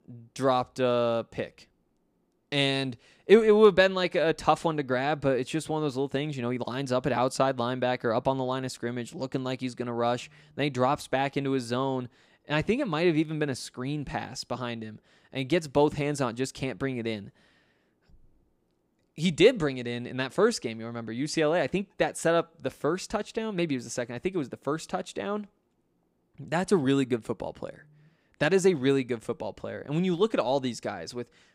dropped a pick, and it, it would have been like a tough one to grab. But it's just one of those little things, you know. He lines up at outside linebacker, up on the line of scrimmage, looking like he's going to rush. Then he drops back into his zone, and I think it might have even been a screen pass behind him, and he gets both hands on, just can't bring it in. He did bring it in in that first game. You remember UCLA? I think that set up the first touchdown. Maybe it was the second. I think it was the first touchdown that's a really good football player that is a really good football player and when you look at all these guys with